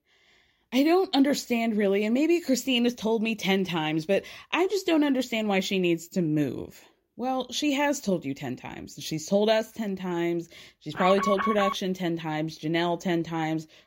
I don't understand really and maybe Christine has told me 10 times but I just don't understand why she needs to move. Well, she has told you 10 times. She's told us 10 times. She's probably told production 10 times, Janelle 10 times,